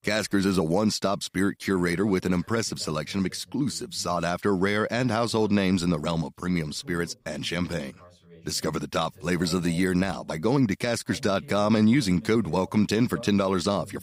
Caskers is a one stop spirit curator with an impressive selection of exclusive, sought after, rare, and household names in the realm of premium spirits and champagne. Discover the top flavors of the year now by going to Caskers.com and using code WELCOME10 for $10 off